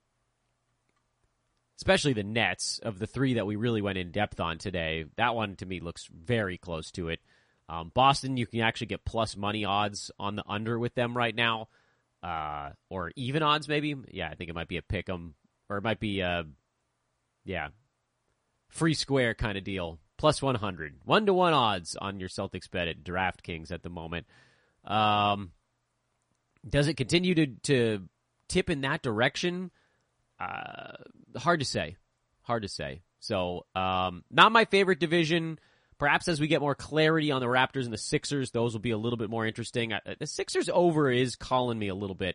especially the Nets of the 3 that we really went in depth on today. That one to me looks very close to it. Um, Boston, you can actually get plus money odds on the under with them right now. Uh or even odds maybe. Yeah, I think it might be a pick them or it might be uh yeah. Free square kind of deal. Plus 100. 1 to 1 odds on your Celtics bet at DraftKings at the moment. Um does it continue to, to tip in that direction? Uh, hard to say, hard to say. So, um, not my favorite division. Perhaps as we get more clarity on the Raptors and the Sixers, those will be a little bit more interesting. I, the Sixers over is calling me a little bit,